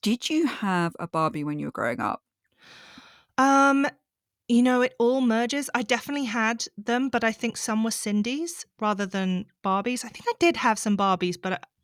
Did you have a Barbie when you were growing up? Um, you know, it all merges. I definitely had them, but I think some were Cindy's rather than Barbies. I think I did have some Barbies, but